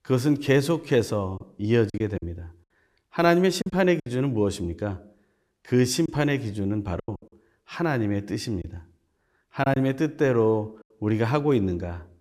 그것은 계속해서 이어지게 됩니다. 하나님의 심판의 기준은 무엇입니까? 그 심판의 기준은 바로 하나님의 뜻입니다. 하나님의 뜻대로 우리가 하고 있는가?